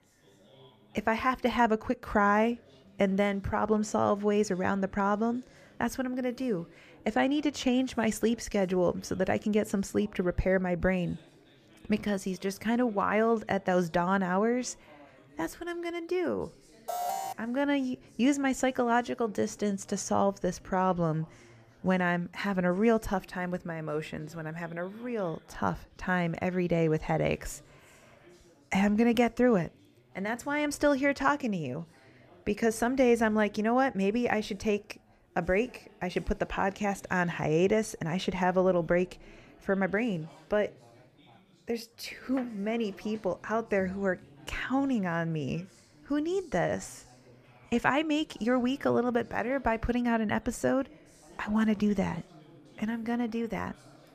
If I have to have a quick cry and then problem solve ways around the problem, that's what I'm gonna do. If I need to change my sleep schedule so that I can get some sleep to repair my brain because he's just kind of wild at those dawn hours, that's what I'm gonna do. I'm gonna use my psychological distance to solve this problem. When I'm having a real tough time with my emotions, when I'm having a real tough time every day with headaches, I'm gonna get through it. And that's why I'm still here talking to you, because some days I'm like, you know what? Maybe I should take a break. I should put the podcast on hiatus and I should have a little break for my brain. But there's too many people out there who are counting on me who need this. If I make your week a little bit better by putting out an episode, I want to do that and I'm going to do that.